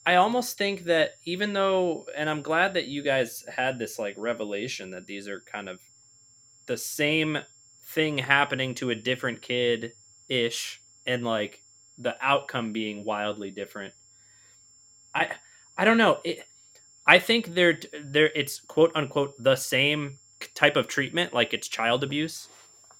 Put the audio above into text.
i almost think that even though and i'm glad that you guys had this like revelation that these are kind of the same thing happening to a different kid-ish and like the outcome being wildly different i i don't know it I think they're, they're it's quote unquote the same type of treatment like it's child abuse.